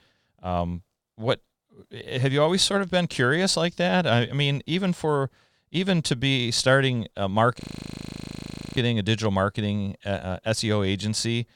what have you always sort of been curious like that? I, I mean, even for. Even to be starting a marketing, a digital marketing uh, SEO agency,